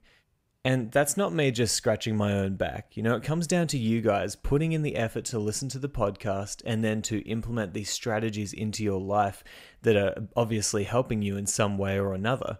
and that's not me just scratching my own back. you know it comes down to you guys putting in the effort to listen to the podcast and then to implement these strategies into your life that are obviously helping you in some way or another